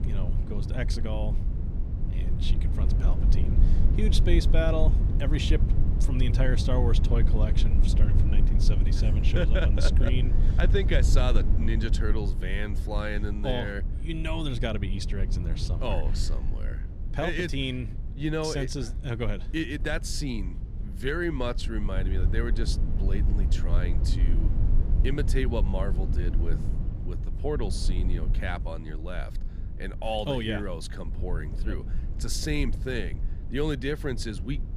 you know goes to exegol and she confronts palpatine huge space battle every ship from the entire star wars toy collection starting from 1977 shows up on the screen i think i saw the ninja turtles van flying in there well, you know there's got to be easter eggs in there somewhere oh somewhere Palpatine, you know, senses- it, oh, go ahead. It, it, that scene very much reminded me that they were just blatantly trying to imitate what Marvel did with with the portal scene. You know, Cap on your left, and all the oh, yeah. heroes come pouring through. Yep. It's the same thing. The only difference is we